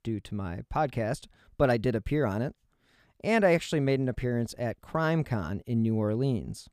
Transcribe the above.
due to my podcast, but I did appear on it and I actually made an appearance at CrimeCon in New Orleans